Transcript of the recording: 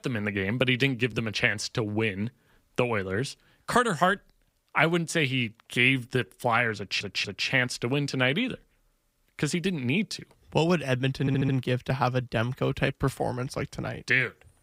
them in the game, but he didn't give them a chance to win. The Oilers, Carter Hart, I wouldn't say he gave the Flyers a chance to win tonight either, because he didn't need to. What would Edmonton give to have a Demko type performance like tonight, dude?